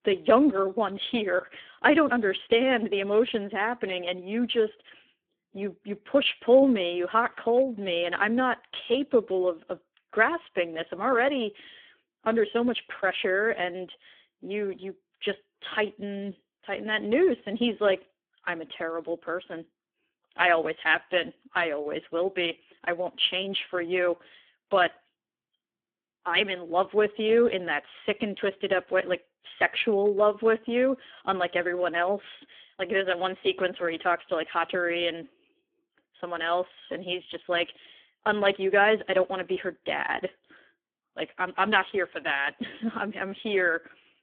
the younger one here. I don't understand the emotions happening, and you just you you push pull me, you hot cold me, and I'm not capable of, of grasping this. I'm already under so much pressure, and you you just tighten tighten that noose. And he's like, I'm a terrible person. I always have been, I always will be. I won't change for you, but I'm in love with you in that sick and twisted up way, like sexual love with you, unlike everyone else, like there's that one sequence where he talks to like Hattori and someone else, and he's just like unlike you guys, I don't want to be her dad like i'm I'm not here for that i'm I'm here